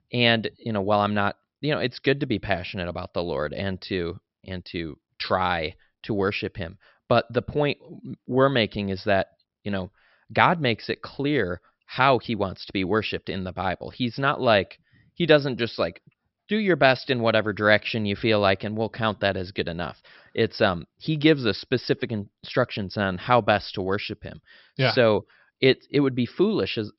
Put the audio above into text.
and you know while i'm not you know it's good to be passionate about the lord and to and to try to worship him but the point we're making is that you know God makes it clear how he wants to be worshipped in the Bible. He's not like, he doesn't just like do your best in whatever direction you feel like and we'll count that as good enough. It's um he gives us specific instructions on how best to worship him. Yeah. So it it would be foolish